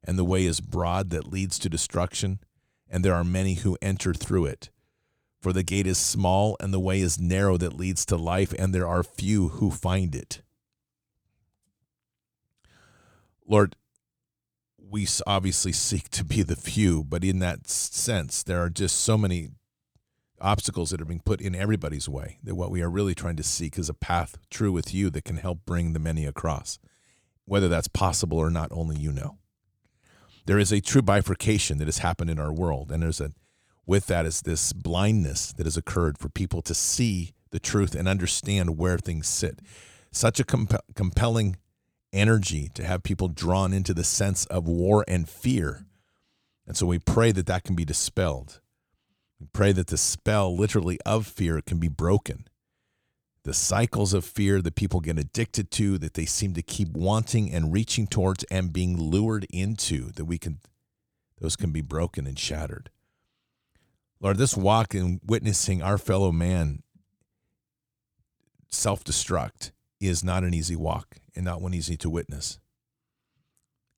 and the way is broad that leads to destruction, and there are many who enter through it, for the gate is small, and the way is narrow that leads to life, and there are few who find it lord we obviously seek to be the few but in that sense there are just so many obstacles that are being put in everybody's way that what we are really trying to seek is a path true with you that can help bring the many across whether that's possible or not only you know there is a true bifurcation that has happened in our world and there's a with that is this blindness that has occurred for people to see the truth and understand where things sit such a comp- compelling energy to have people drawn into the sense of war and fear and so we pray that that can be dispelled we pray that the spell literally of fear can be broken the cycles of fear that people get addicted to that they seem to keep wanting and reaching towards and being lured into that we can those can be broken and shattered lord this walk in witnessing our fellow man self destruct is not an easy walk, and not one easy to witness.